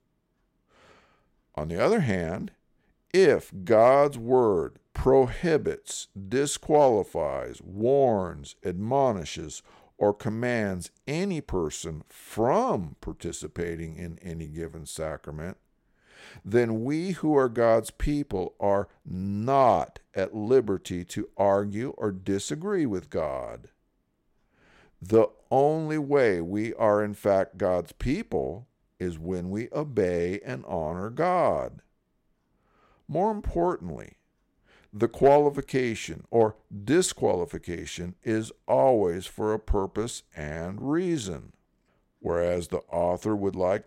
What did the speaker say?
On the other hand, if God's word prohibits, disqualifies, warns, admonishes, or commands any person from participating in any given sacrament, then we who are God's people are not at liberty to argue or disagree with God. The only way we are in fact God's people is when we obey and honor God. More importantly, the qualification or disqualification is always for a purpose and reason, whereas the author would